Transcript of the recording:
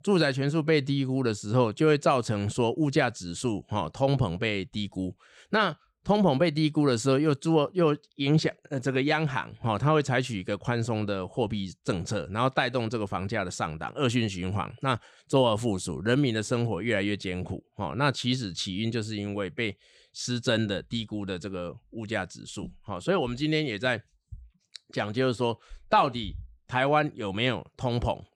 住宅权数被低估的时候，就会造成说物价指数哈、哦、通膨被低估。那通膨被低估的时候，又做又影响呃这个央行哈、哦，它会采取一个宽松的货币政策，然后带动这个房价的上涨，恶性循环。那周而复始，人民的生活越来越艰苦哈、哦。那其实起因就是因为被失真的低估的这个物价指数。好、哦，所以我们今天也在。讲就是说，到底台湾有没有通膨